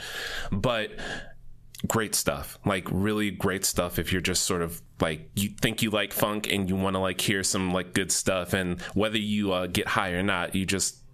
but great stuff like really great stuff if you're just sort of like you think you like funk and you want to like hear some like good stuff and whether you uh get high or not you just